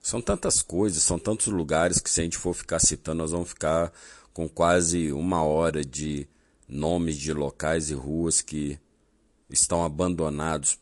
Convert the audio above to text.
São tantas coisas, são tantos lugares que, se a gente for ficar citando, nós vamos ficar com quase uma hora de nomes de locais e ruas que estão abandonados